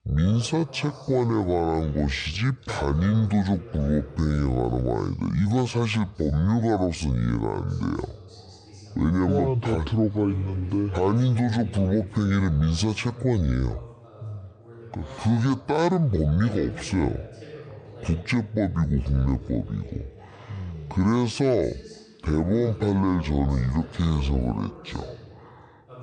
민사채권에 관한 것이지 반인도적 불법행위에 관한 건 아니다. 이건 사실 법률가로서는 이해가 안 돼요. 왜냐면 반인도적 불법행위는 민사채권이에요. 음. 그러니까 그게 다른 법리가 없어요. 국제법이고 국내법이고. 음. 그래서 대법원 판례를 저는 이렇게 해석을 했죠.